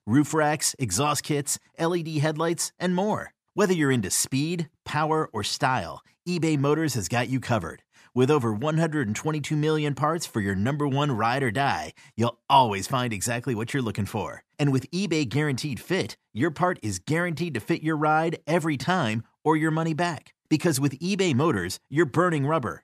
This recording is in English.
roof racks, exhaust kits, LED headlights, and more. Whether you're into speed, power, or style, eBay Motors has got you covered. With over 122 million parts for your number one ride or die, you'll always find exactly what you're looking for. And with eBay Guaranteed Fit, your part is guaranteed to fit your ride every time or your money back. Because with eBay Motors, you're burning rubber,